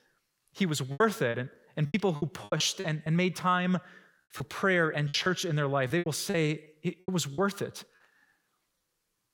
He was worth it. And, and people who pushed and, and made time for prayer and church in their life, they will say it, it was worth it.